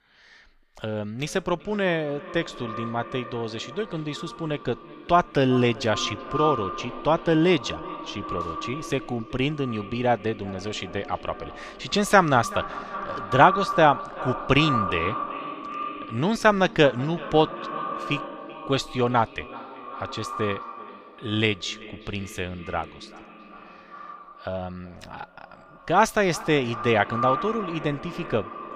Ni se propune textul din Matei 22 când Isus spune că toată legea și prorocii, toată legea, și prorocii se cuprind în iubirea de Dumnezeu și de aproapele. Și ce înseamnă asta? Dragostea cuprinde nu înseamnă că nu pot fi cuestionate aceste legi cuprinse în dragoste. Că asta este ideea. Când autorul identifică,